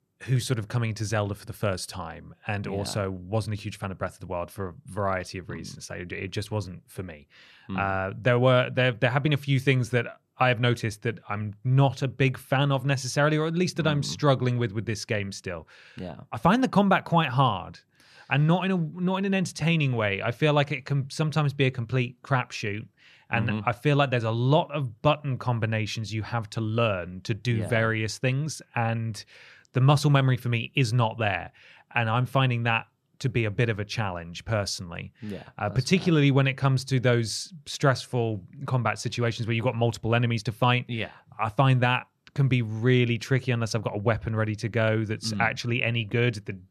Who's sort of coming to Zelda for the first time, and yeah. also wasn't a huge fan of Breath of the Wild for a variety of reasons. Mm. It just wasn't for me. Mm. Uh, there were there there have been a few things that I have noticed that I'm not a big fan of necessarily, or at least that mm. I'm struggling with with this game. Still, yeah, I find the combat quite hard, and not in a not in an entertaining way. I feel like it can sometimes be a complete crapshoot, and mm-hmm. I feel like there's a lot of button combinations you have to learn to do yeah. various things and. The muscle memory for me is not there, and I'm finding that to be a bit of a challenge personally. Yeah, uh, particularly bad. when it comes to those stressful combat situations where you've got multiple enemies to fight. Yeah, I find that can be really tricky unless I've got a weapon ready to go that's mm-hmm. actually any good. The,